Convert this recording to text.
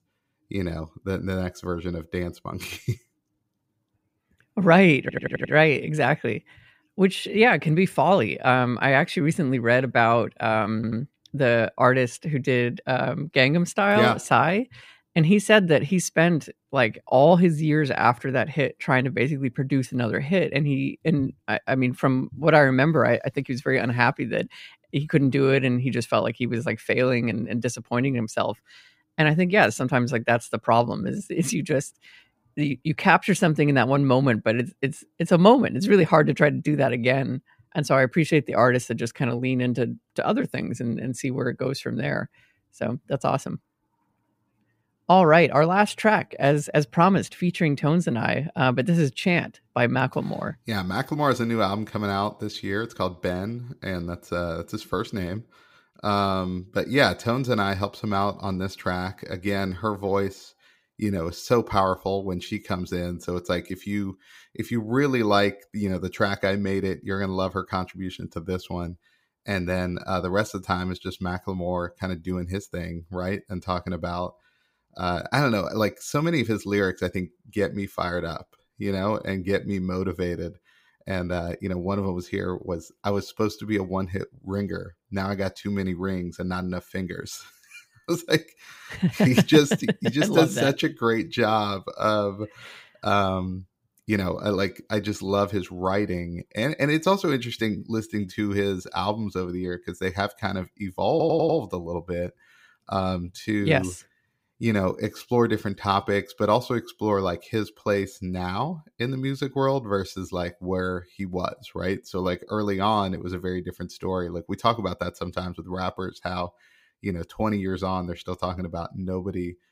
you know, the, the next version of Dance Monkey. right, right, exactly. Which, yeah, can be folly. Um, I actually recently read about um, the artist who did um, Gangnam Style, yeah. Psy. And he said that he spent like all his years after that hit trying to basically produce another hit. And he, and I, I mean, from what I remember, I, I think he was very unhappy that he couldn't do it and he just felt like he was like failing and, and disappointing himself and i think yeah sometimes like that's the problem is is you just you, you capture something in that one moment but it's it's it's a moment it's really hard to try to do that again and so i appreciate the artists that just kind of lean into to other things and, and see where it goes from there so that's awesome all right, our last track, as as promised, featuring Tones and I, uh, but this is "Chant" by Macklemore. Yeah, Macklemore has a new album coming out this year. It's called Ben, and that's uh that's his first name. Um, But yeah, Tones and I helps him out on this track again. Her voice, you know, is so powerful when she comes in. So it's like if you if you really like you know the track I made it, you are going to love her contribution to this one. And then uh, the rest of the time is just Macklemore kind of doing his thing, right, and talking about. Uh, I don't know, like so many of his lyrics, I think get me fired up, you know, and get me motivated. And uh, you know, one of them was here was I was supposed to be a one hit ringer. Now I got too many rings and not enough fingers. I was like, he just he just does that. such a great job of, um, you know, I like I just love his writing. And and it's also interesting listening to his albums over the year because they have kind of evolved a little bit. um To yes you know explore different topics but also explore like his place now in the music world versus like where he was right so like early on it was a very different story like we talk about that sometimes with rappers how you know 20 years on they're still talking about nobody